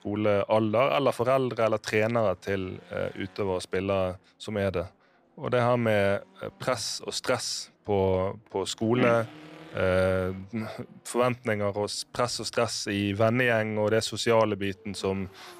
eller foreldre eller trenere til uh, utøvere spiller, som er det. Og det her med press og stress på, på skolene forventninger hos Press og stress i vennegjeng og det sosiale biten som